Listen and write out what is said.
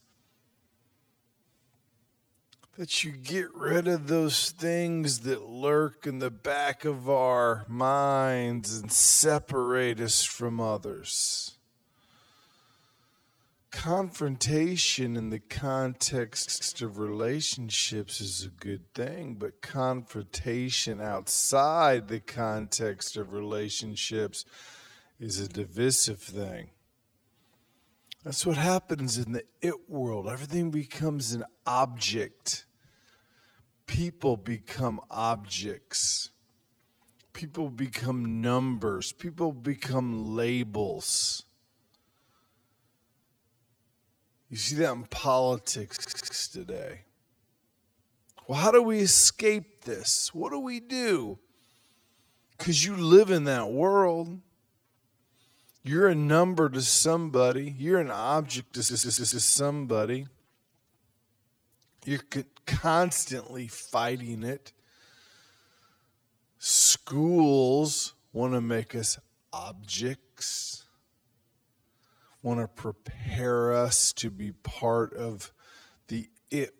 that you get rid of those things that lurk in the back of our minds and separate us from others. Confrontation in the context of relationships is a good thing, but confrontation outside the context of relationships is a divisive thing. That's what happens in the it world, everything becomes an object. People become objects. People become numbers. People become labels. You see that in politics today. Well, how do we escape this? What do we do? Because you live in that world. You're a number to somebody. You're an object to somebody. You're constantly fighting it. Schools want to make us objects, want to prepare us to be part of the it